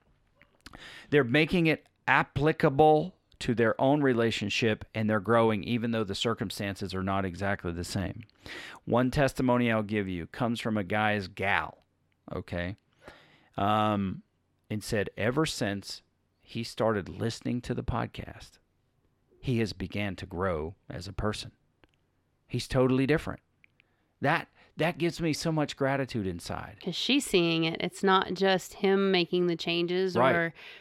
they're making it applicable to their own relationship. And they're growing. Even though the circumstances are not exactly the same. One testimony I'll give you. Comes from a guy's gal. Okay. Um, and said ever since. He started listening to the podcast. He has began to grow. As a person. He's totally different. That. That gives me so much gratitude inside. Because she's seeing it; it's not just him making the changes right. or,